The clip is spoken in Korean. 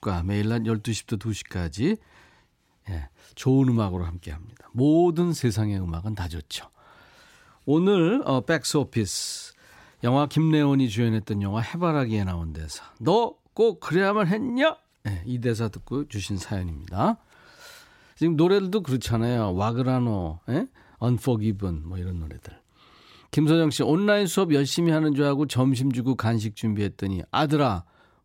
매일날 12시부터 2시까지 예. 좋은 음악으로 함께합니다. 모든 세상의 음악은 다 좋죠. 오늘 백스 오피스 영화 김래원이 주연했던 영화 해바라기에 나온 대사. 너꼭 그래야만 했냐? 이 대사 듣고 주신 사연입니다. 지금 노래들도 그렇잖아요. 와그라노, 언포기븐뭐 이런 노래들. 김선영 씨 온라인 수업 열심히 하는 줄 알고 점심 주고 간식 준비했더니 아들아